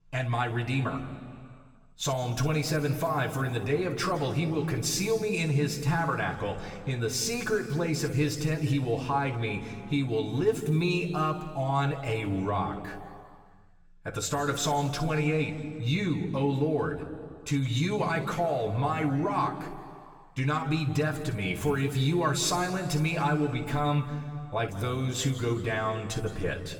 and my redeemer Psalm 27, 5, For in the day of trouble he will conceal me in his tabernacle. In the secret place of his tent he will hide me. He will lift me up on a rock. At the start of Psalm 28, You, O Lord, to you I call, my rock. Do not be deaf to me, for if you are silent to me, I will become like those who go down to the pit.